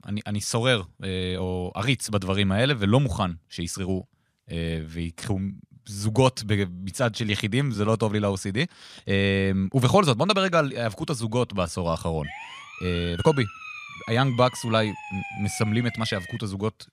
אני, אני שורר uh, או אריץ בדברים האלה, ולא מוכן שיסררו uh, ויקחו... זוגות בצד של יחידים, זה לא טוב לי ל-OCD. ובכל זאת, בוא נדבר רגע על היאבקות הזוגות בעשור האחרון. וקובי, היאנג בקס אולי מסמלים את מה שהיאבקות הזוגות